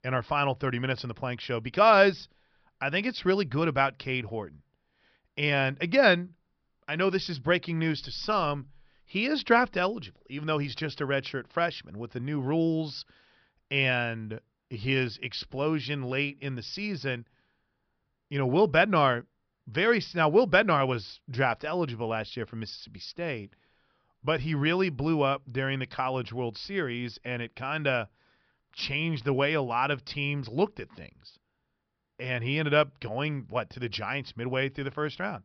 in our final 30 minutes on the plank show because i think it's really good about Cade Horton and again i know this is breaking news to some he is draft eligible even though he's just a redshirt freshman with the new rules and his explosion late in the season you know Will Bednar very Now, Will Bednar was draft eligible last year for Mississippi State, but he really blew up during the College World Series, and it kind of changed the way a lot of teams looked at things. And he ended up going, what, to the Giants midway through the first round?